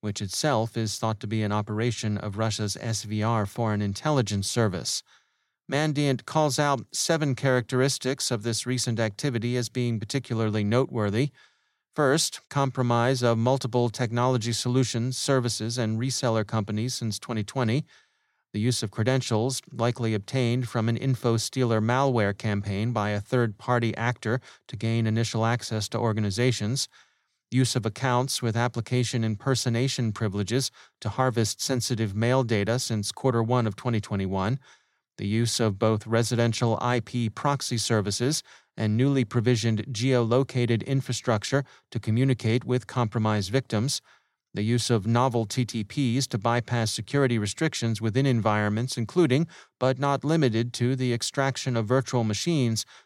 which itself is thought to be an operation of Russia's SVR Foreign Intelligence Service. Mandiant calls out seven characteristics of this recent activity as being particularly noteworthy. First, compromise of multiple technology solutions, services, and reseller companies since 2020, the use of credentials likely obtained from an info stealer malware campaign by a third party actor to gain initial access to organizations, use of accounts with application impersonation privileges to harvest sensitive mail data since quarter one of 2021. The use of both residential IP proxy services and newly provisioned geolocated infrastructure to communicate with compromised victims, the use of novel TTPs to bypass security restrictions within environments, including but not limited to the extraction of virtual machines